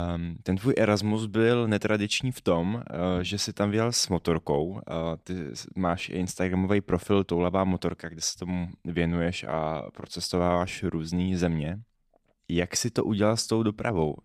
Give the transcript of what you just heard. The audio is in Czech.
ten tvůj Erasmus byl netradiční v tom, že jsi tam vyjel s motorkou. Ty Máš Instagramový profil Toulavá motorka, kde se tomu věnuješ a procestováváš různé země. Jak jsi to udělal s tou dopravou?